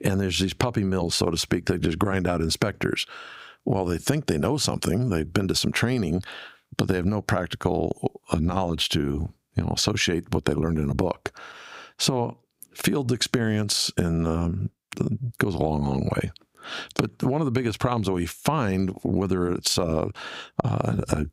and there's these puppy mills, so to speak, that just grind out inspectors. well, they think they know something. they've been to some training, but they have no practical uh, knowledge to you know, associate what they learned in a book so field experience in, uh, goes a long long way but one of the biggest problems that we find whether it's a, a, a